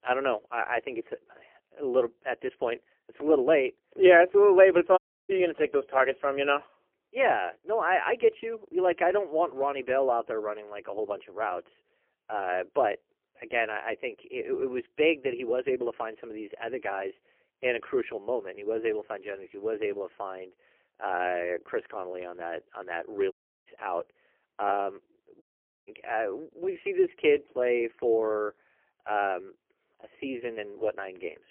I don't know. I, I think it's a, a little, at this point, it's a little late. Yeah, it's a little late, but it's also who are you going to take those targets from, you know? Yeah. no I, I get you you like I don't want Ronnie Bell out there running like a whole bunch of routes uh, but again I, I think it, it was big that he was able to find some of these other guys in a crucial moment he was able to find Jennings. he was able to find uh Chris Connolly on that on that really nice out um think uh, we've seen this kid play for um a season and what nine games